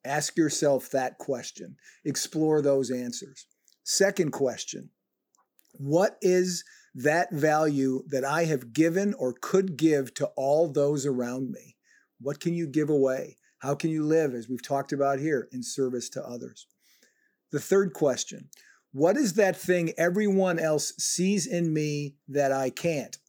Ask yourself that question, explore those answers. Second question What is that value that I have given or could give to all those around me? What can you give away? How can you live, as we've talked about here, in service to others? The third question What is that thing everyone else sees in me that I can't?